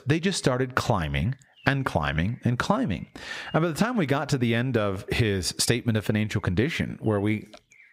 they just started climbing and climbing and climbing. And by the time we got to the end of his statement of financial condition, where we